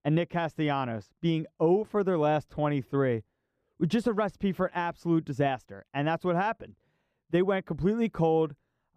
and Nick Castellanos being O for their last 23, was just a recipe for an absolute disaster, and that's what happened. They went completely cold.